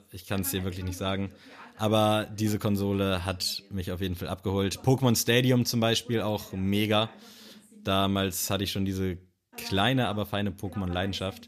Ich kann es dir wirklich nicht sagen. Aber diese Konsole hat mich auf jeden Fall abgeholt. Pokémon Stadium zum Beispiel auch mega. Damals hatte ich schon diese kleine, aber feine Pokémon-Leidenschaft.